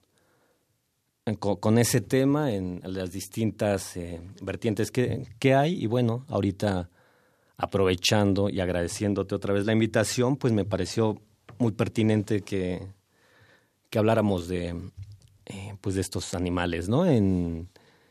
con, con ese tema en las distintas eh, vertientes que, que hay. Y bueno, ahorita aprovechando y agradeciéndote otra vez la invitación, pues me pareció muy pertinente que, que habláramos de, eh, pues de estos animales, ¿no? En,